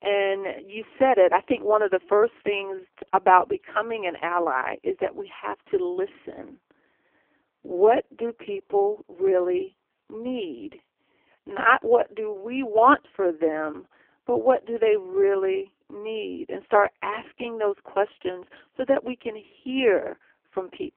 And you said it. I think one of the first things about becoming an ally is that we have to listen. What do people really need? Not what do we want for them, but what do they really need? And start asking those questions so that we can hear from